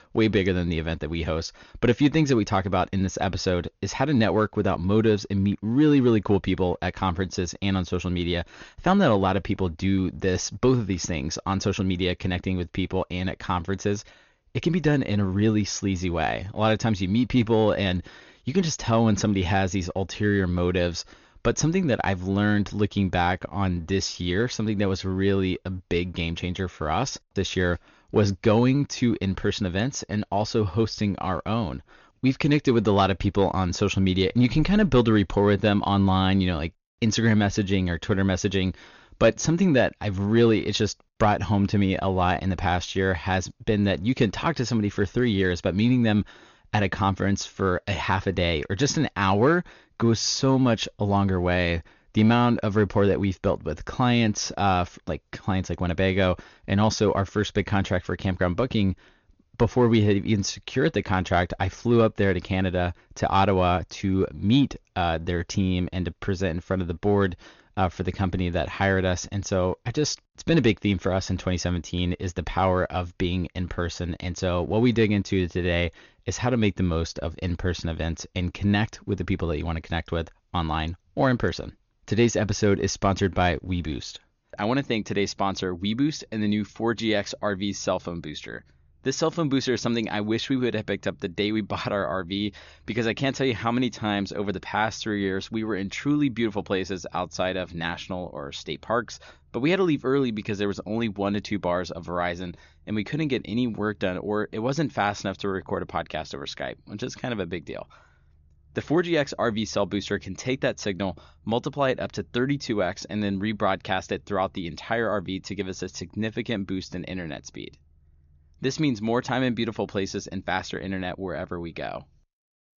way bigger than the event that we host. But a few things that we talk about in this episode is how to network without motives and meet really, really cool people at conferences and on social media. I found that a lot of people do this, both of these things on social media, connecting with people and at conferences. It can be done in a really sleazy way. A lot of times you meet people and you can just tell when somebody has these ulterior motives. But something that I've learned looking back on this year, something that was really a big game changer for us, this year was going to in-person events and also hosting our own. We've connected with a lot of people on social media and you can kind of build a rapport with them online, you know, like Instagram messaging or Twitter messaging. But something that I've really—it's just brought home to me a lot in the past year—has been that you can talk to somebody for three years, but meeting them at a conference for a half a day or just an hour goes so much a longer way. The amount of rapport that we've built with clients, uh, like clients like Winnebago, and also our first big contract for campground booking—before we had even secured the contract—I flew up there to Canada, to Ottawa, to meet uh, their team and to present in front of the board. Uh, for the company that hired us. And so I just, it's been a big theme for us in 2017 is the power of being in person. And so, what we dig into today is how to make the most of in person events and connect with the people that you want to connect with online or in person. Today's episode is sponsored by WeBoost. I want to thank today's sponsor, WeBoost, and the new 4GX RV cell phone booster. This cell phone booster is something I wish we would have picked up the day we bought our RV because I can't tell you how many times over the past three years we were in truly beautiful places outside of national or state parks, but we had to leave early because there was only one to two bars of Verizon and we couldn't get any work done or it wasn't fast enough to record a podcast over Skype, which is kind of a big deal. The 4GX RV cell booster can take that signal, multiply it up to 32X, and then rebroadcast it throughout the entire RV to give us a significant boost in internet speed. This means more time in beautiful places and faster internet wherever we go.